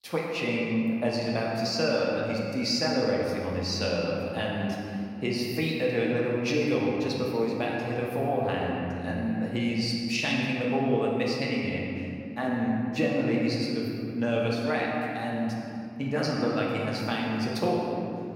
twitching as he's about to serve and he's decelerating on his serve and his feet are doing a little jiggle just before he's about to hit a forehand and he's shanking the ball and mishitting it. And generally, he's a sort of nervous wreck and he doesn't look like he has fangs at all.